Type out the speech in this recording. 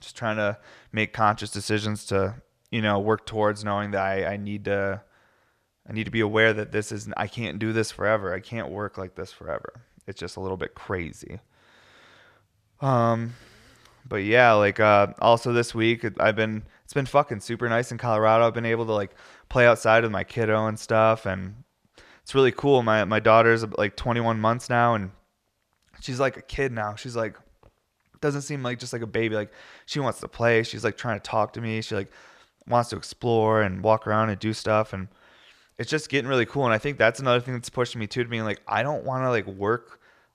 just trying to make conscious decisions to you know work towards knowing that i, I need to i need to be aware that this is i can't do this forever i can't work like this forever it's just a little bit crazy um but yeah, like uh, also this week, I've been it's been fucking super nice in Colorado. I've been able to like play outside with my kiddo and stuff, and it's really cool. My my daughter's like twenty one months now, and she's like a kid now. She's like doesn't seem like just like a baby. Like she wants to play. She's like trying to talk to me. She like wants to explore and walk around and do stuff, and it's just getting really cool. And I think that's another thing that's pushing me too to be, like I don't want to like work